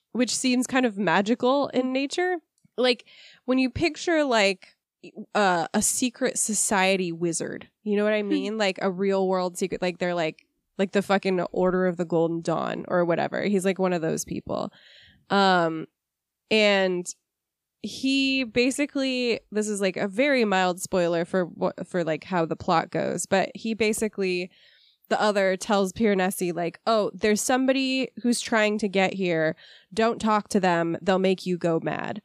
which seems kind of magical in nature like when you picture like uh, a secret society wizard you know what i mean like a real world secret like they're like like the fucking order of the golden dawn or whatever he's like one of those people um and He basically, this is like a very mild spoiler for what, for like how the plot goes, but he basically, the other tells Piranesi, like, oh, there's somebody who's trying to get here. Don't talk to them. They'll make you go mad.